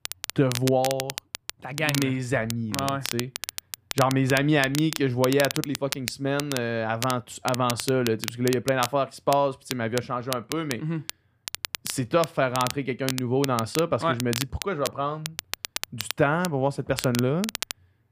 de voir ta gang hum. mes amis. Là, ouais. Genre mes amis-amis que je voyais à toutes les fucking semaines avant, avant ça. Là, parce que là, il y a plein d'affaires qui se passent sais ma vie a changé un peu, mais... Mm-hmm. C'est tough faire rentrer quelqu'un de nouveau dans ça parce ouais. que je me dis, pourquoi je vais prendre du temps pour voir cette personne-là